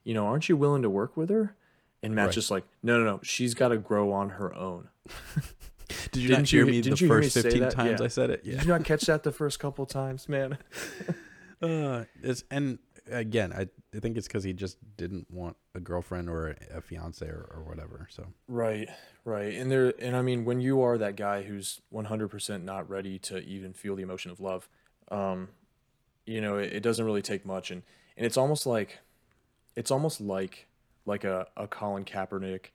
you know aren't you willing to work with her and matt's right. just like no no no she's got to grow on her own Did you didn't not hear you, me didn't the first me fifteen that? times yeah. I said it? Yeah. Did you not catch that the first couple times, man? uh, it's, and again, I, I think it's because he just didn't want a girlfriend or a, a fiance or, or whatever. So right, right, and there, and I mean, when you are that guy who's one hundred percent not ready to even feel the emotion of love, um, you know, it, it doesn't really take much, and, and it's almost like, it's almost like like a a Colin Kaepernick.